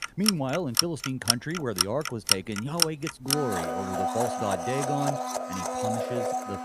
Meanwhile, in Philistine country where the Ark was taken, Yahweh gets glory over the false god Dagon, and he punishes the